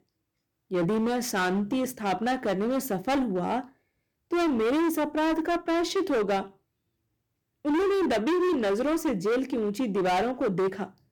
यदि मैं शांति स्थापना करने में सफल हुआ तो अब मेरे इस अपराध का प्रायश्चित होगा उन्होंने दबी हुई नजरों से जेल की ऊंची दीवारों को देखा